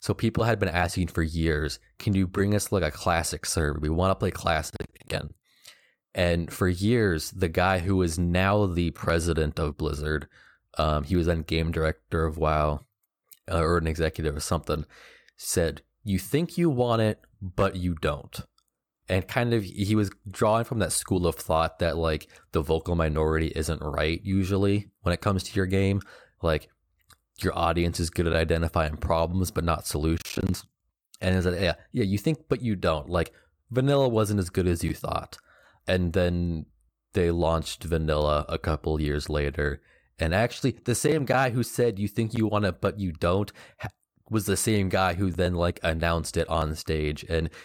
So, people had been asking for years, can you bring us like a classic server? We want to play classic again. And for years, the guy who is now the president of Blizzard, um, he was then game director of WoW uh, or an executive or something, said, You think you want it, but you don't. And kind of, he was drawing from that school of thought that like the vocal minority isn't right usually when it comes to your game. Like, your audience is good at identifying problems, but not solutions. And is that like, yeah, yeah? You think, but you don't. Like vanilla wasn't as good as you thought, and then they launched vanilla a couple years later. And actually, the same guy who said you think you want it, but you don't. Ha- was the same guy who then like announced it on stage and